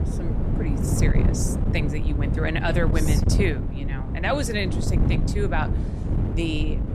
some pretty serious things that you went through and yes. other women too you know and that was an interesting thing too about the